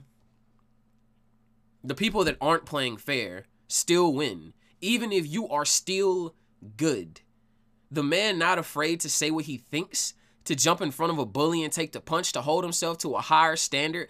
The people that aren't playing fair." still win even if you are still good the man not afraid to say what he thinks to jump in front of a bully and take the punch to hold himself to a higher standard